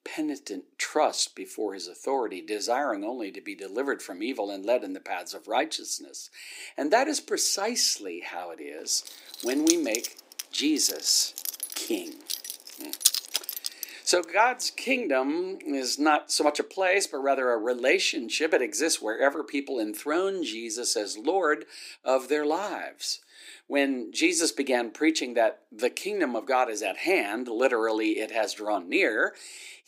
penitent trust before his authority, desiring only to be delivered from evil and led in the paths of righteousness. And that is precisely how it is when we make Jesus king. So, God's kingdom is not so much a place, but rather a relationship. It exists wherever people enthrone Jesus as Lord of their lives. When Jesus began preaching that the kingdom of God is at hand, literally, it has drawn near,